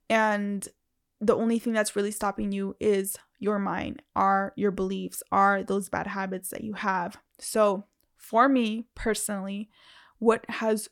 And the only thing that's really stopping you is your mind, are your beliefs, are those bad habits that you have. So, for me personally, what has